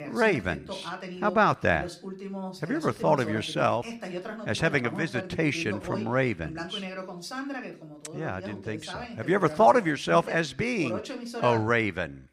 Ravens. How about that? Have you ever thought of yourself as having a visitation from ravens? Yeah, I didn't think so. Have you ever thought of yourself as being a raven?